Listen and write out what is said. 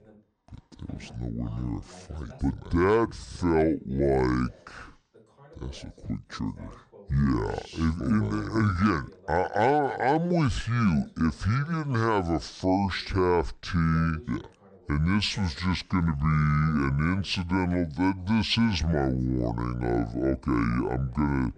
But there was nowhere near a fight. But that had. felt like. That's a quick trigger. Yeah. So and, and again, I, I, I'm with you. If he didn't have a first half tee, yeah. And this was just going to be an incidental. This is my warning of okay, I'm gonna